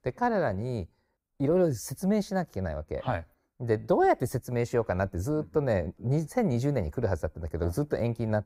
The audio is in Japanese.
で彼らにいろいろ説明しなきゃいけないわけ、はい。で、どうやって説明しようかなってずっとね、2020年に来るはずだったんだけど、うん、ずっと延期にな